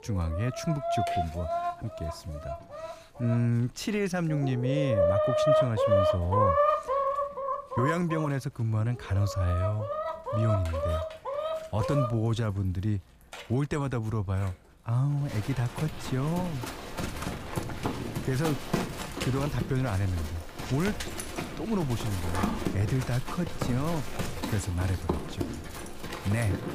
충북지역본부와 함께했습니다. 음, 7136님이 막곡 신청하시면서 요양병원에서 근무하는 간호사예요. 미혼인데 어떤 보호자분들이 올 때마다 물어봐요. 아기 우애다컸죠 그래서 그동안 답변을 안 했는데 오늘 또 물어보시는 거예요. 애들 다컸지요 그래서 말해버렸죠. 네,